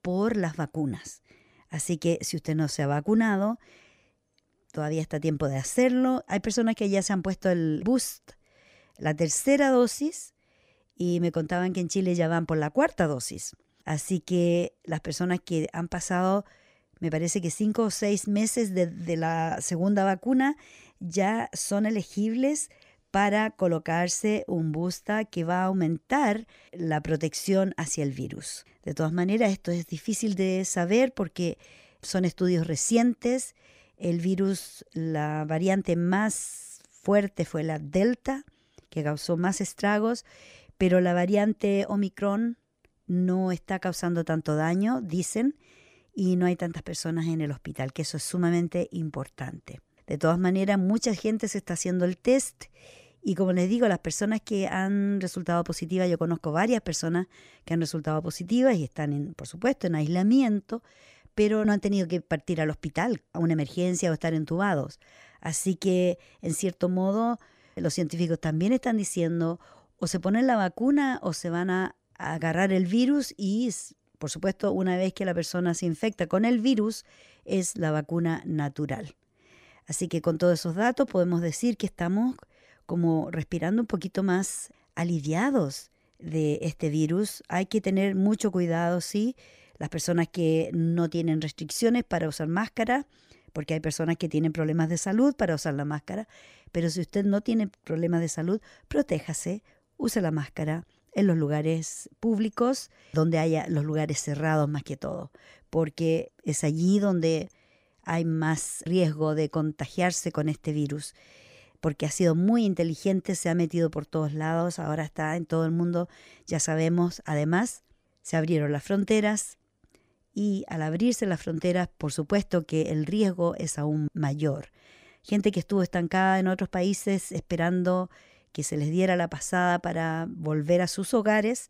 por las vacunas. Así que si usted no se ha vacunado, todavía está a tiempo de hacerlo. Hay personas que ya se han puesto el boost, la tercera dosis, y me contaban que en Chile ya van por la cuarta dosis. Así que las personas que han pasado, me parece que cinco o seis meses desde de la segunda vacuna, ya son elegibles para colocarse un busta que va a aumentar la protección hacia el virus. De todas maneras, esto es difícil de saber porque son estudios recientes. El virus, la variante más fuerte fue la Delta, que causó más estragos, pero la variante Omicron no está causando tanto daño, dicen, y no hay tantas personas en el hospital, que eso es sumamente importante. De todas maneras, mucha gente se está haciendo el test, y como les digo, las personas que han resultado positivas, yo conozco varias personas que han resultado positivas y están, en, por supuesto, en aislamiento, pero no han tenido que partir al hospital a una emergencia o estar entubados. Así que, en cierto modo, los científicos también están diciendo: o se ponen la vacuna o se van a, a agarrar el virus. Y, por supuesto, una vez que la persona se infecta con el virus, es la vacuna natural. Así que, con todos esos datos, podemos decir que estamos. Como respirando un poquito más aliviados de este virus, hay que tener mucho cuidado, sí, las personas que no tienen restricciones para usar máscara, porque hay personas que tienen problemas de salud para usar la máscara. Pero si usted no tiene problemas de salud, protéjase, use la máscara en los lugares públicos, donde haya los lugares cerrados más que todo, porque es allí donde hay más riesgo de contagiarse con este virus porque ha sido muy inteligente, se ha metido por todos lados, ahora está en todo el mundo, ya sabemos, además se abrieron las fronteras y al abrirse las fronteras por supuesto que el riesgo es aún mayor. Gente que estuvo estancada en otros países esperando que se les diera la pasada para volver a sus hogares,